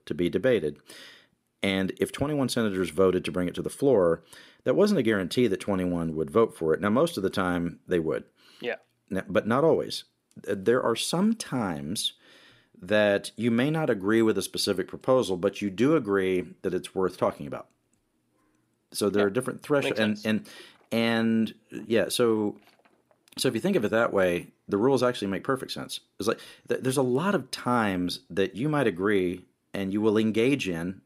to be debated. And if 21 senators voted to bring it to the floor, that wasn't a guarantee that 21 would vote for it. Now, most of the time, they would. Yeah. But not always there are some times that you may not agree with a specific proposal, but you do agree that it's worth talking about. So there yeah, are different thresholds and, and and yeah so so if you think of it that way, the rules actually make perfect sense. It's like there's a lot of times that you might agree and you will engage in